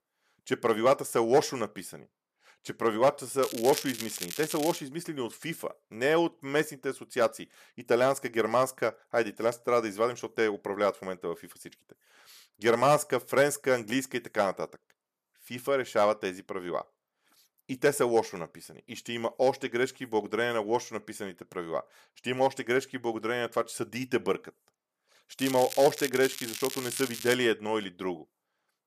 че правилата са лошо написани че правилата са лошо измислени. Те са лошо измислени от FIFA, не от местните асоциации. Италианска, германска, айде, италианска трябва да извадим, защото те управляват в момента в FIFA всичките. Германска, френска, английска и така нататък. FIFA решава тези правила. И те са лошо написани. И ще има още грешки, благодарение на лошо написаните правила. Ще има още грешки, благодарение на това, че съдиите бъркат. Ще има още грешки, защото не са видели едно или друго.